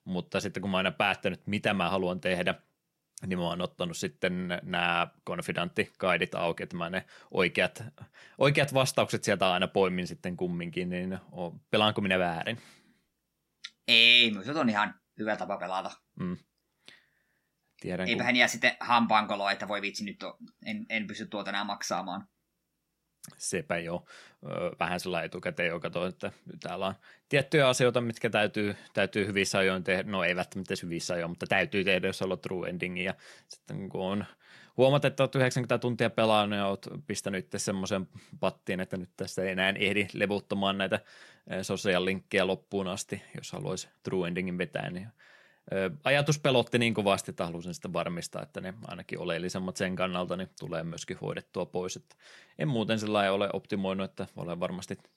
Mutta sitten kun mä oon aina päättänyt mitä mä haluan tehdä, niin mä oon ottanut sitten nämä konfidanttikaidit auki, että mä ne oikeat, oikeat vastaukset sieltä aina poimin sitten kumminkin, niin pelaanko minä väärin? Ei, mutta se on ihan hyvä tapa pelata. Mm. Eipä kun... hän jää sitten hampaankoloa, että voi vitsi, nyt en, en pysty tuota enää maksaamaan. Sepä jo. Vähän sellainen etukäteen, joka toi, että täällä on tiettyjä asioita, mitkä täytyy, täytyy hyvissä ajoin tehdä. No ei välttämättä hyvissä ajoin, mutta täytyy tehdä, jos haluat true endingin. sitten kun on huomaat, että olet 90 tuntia pelaaneet, ja olet pistänyt itse semmoisen pattiin, että nyt tässä ei enää ehdi levuttamaan näitä sosiaalinkkejä loppuun asti, jos haluaisi true endingin vetää, niin ajatus pelotti niin kovasti, että halusin sitä varmistaa, että ne ainakin oleellisemmat sen kannalta, niin tulee myöskin hoidettua pois, en muuten sillä ei ole optimoinut, että olen varmasti